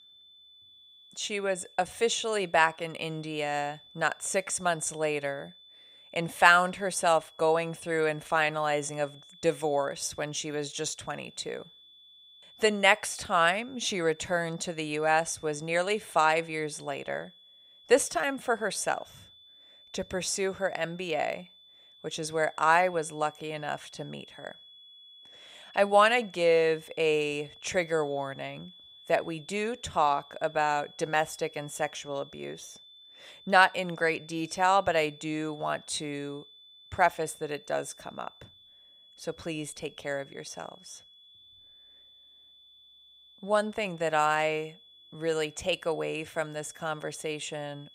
She was officially back in India not six months later and found herself going through and finalizing a divorce when she was just 22. The next time she returned to the US was nearly five years later, this time for herself, to pursue her MBA, which is where I was lucky enough to meet her. I want to give a trigger warning that we do talk about domestic and sexual abuse, not in great detail, but I do want to preface that it does come up. So please take care of yourselves. One thing that I really take away from this conversation